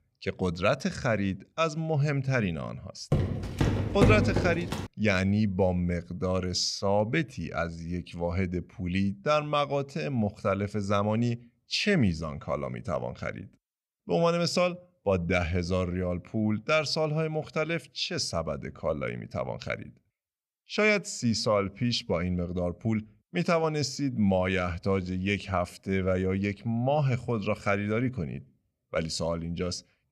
که قدرت خرید از مهمترین آن هاست. قدرت خرید یعنی با مقدار ثابتی از یک واحد پولی در مقاطع مختلف زمانی چه میزان کالا می توان خرید. به عنوان مثال با ده هزار ریال پول در سالهای مختلف چه سبد کالایی می توان خرید. شاید سی سال پیش با این مقدار پول می توانستید مایحتاج یک هفته و یا یک ماه خود را خریداری کنید ولی سوال اینجاست